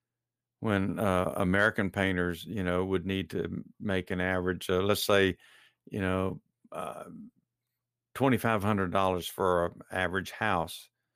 when uh, american painters you know would need to make an average uh, let's say you know uh, $2500 for an average house